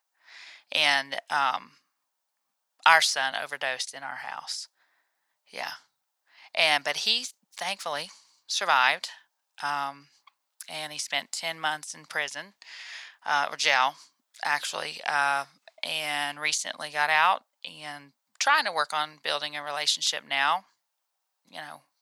And um our son overdosed in our house. Yeah. And but he thankfully survived. Um and he spent 10 months in prison uh or jail actually. Uh and recently got out and trying to work on building a relationship now. You know,